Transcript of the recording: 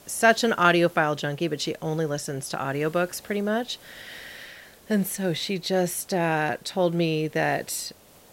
such an audiophile junkie, but she only listens to audiobooks pretty much. And so she just uh, told me that.